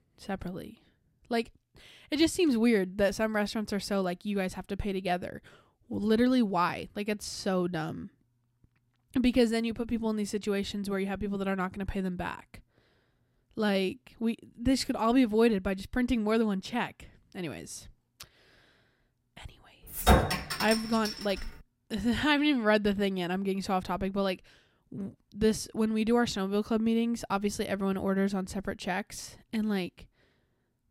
separately. Like it just seems weird that some restaurants are so like you guys have to pay together. Literally, why? Like it's so dumb. Because then you put people in these situations where you have people that are not going to pay them back. Like we, this could all be avoided by just printing more than one check. Anyways, anyways, I've gone like I haven't even read the thing yet. I'm getting so off topic, but like this when we do our snowville club meetings obviously everyone orders on separate checks and like